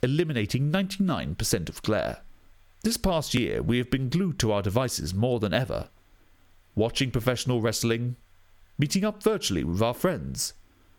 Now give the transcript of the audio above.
eliminating 99% of glare. This past year, we have been glued to our devices more than ever. Watching professional wrestling, meeting up virtually with our friends,